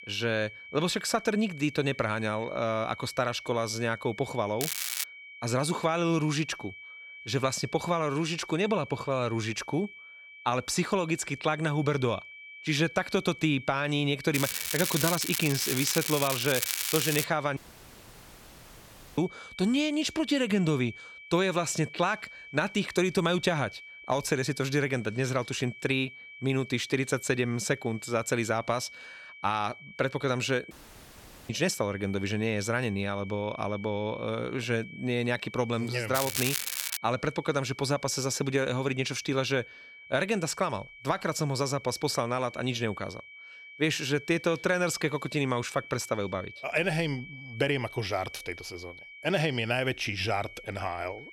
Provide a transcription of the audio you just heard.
že, lebo však Sater nikdy to nepráňal e, ako stará škola s nejakou pochvalou a zrazu chválil Ružičku. Že vlastne pochvala Ružičku nebola pochvala Ružičku, ale psychologický tlak na huberdo. Čiže takto to tí páni, niektorí... Tak ako Dallas Ikins vysvetloval, že to, že necháva niekedy regendu, to nie je nič proti regendovi. To je vlastne tlak na tých, ktorí to majú ťahať. A odsiedli si to vždy regenda. Dnes hral, tuším, 3 minúty 47 sekúnd za celý zápas. A predpokladám, že nič nestalo regendovi, že nie je zranený, alebo, alebo že nie je nejaký problém nie, zdravotný. Neviem. Ale predpokladám, že po zápase zase bude hovoriť niečo v štýle, že Regenda sklamal. Dvakrát som mu za zápas poslal na a nič neukázal. Vieš, že tieto trenerské kokotiny ma už fakt prestávajú baviť. Anaheim beriem ako žart v tejto sezóne. Anaheim je najväčší žart NHL.